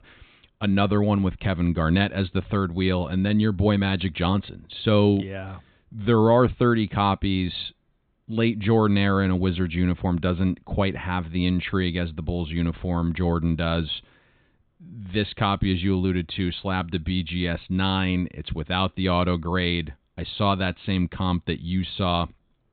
another one with Kevin Garnett as the third wheel, and then your boy magic Johnson, so yeah. There are 30 copies. Late Jordan era in a wizard's uniform doesn't quite have the intrigue as the Bulls uniform Jordan does. This copy, as you alluded to, slabbed the BGS nine. It's without the auto grade. I saw that same comp that you saw.